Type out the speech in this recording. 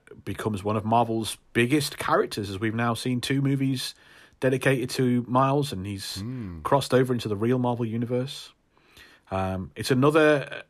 becomes one of Marvel's biggest characters, as we've now seen two movies dedicated to Miles, and he's mm. crossed over into the real Marvel Universe. Um, it's another,